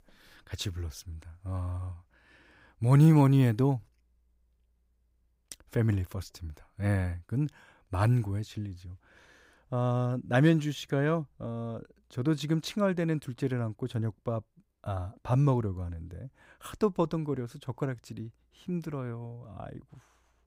같이 불렀습니다 어, 뭐니뭐니해도 Family First입니다 네. 그 만고의진리죠 아, 남현주 씨가요. 어, 아, 저도 지금 칭얼대는 둘째를 안고 저녁밥 아, 밥 먹으려고 하는데 하도 버둥거려서 젓가락질이 힘들어요. 아이고.